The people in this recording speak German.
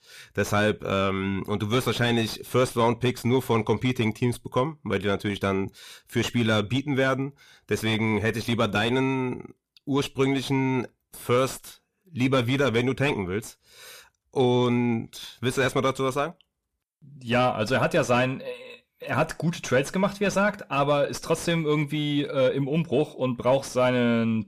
deshalb ähm, und du wirst wahrscheinlich first round picks nur von competing teams bekommen weil die natürlich dann für Spieler bieten werden deswegen hätte ich lieber deinen ursprünglichen first lieber wieder wenn du tanken willst und willst du erstmal dazu was sagen ja also er hat ja sein... Er hat gute Trades gemacht, wie er sagt, aber ist trotzdem irgendwie äh, im Umbruch und braucht seinen